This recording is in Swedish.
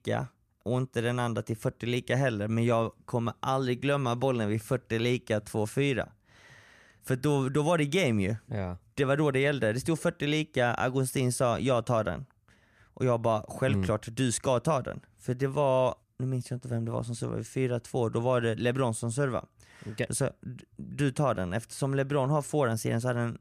och inte den andra till 40 lika heller, men jag kommer aldrig glömma bollen vid 40 lika, 2-4. För då, då var det game ju. Ja. Det var då det gällde. Det stod 40 lika, Agustin sa ”jag tar den”. Och jag bara ”självklart, mm. du ska ta den”. För det var, nu minns jag inte vem det var som servade, vid 4-2, då var det LeBron som servade. Okay. Så, du tar den, eftersom LeBron har forehandsidan så är det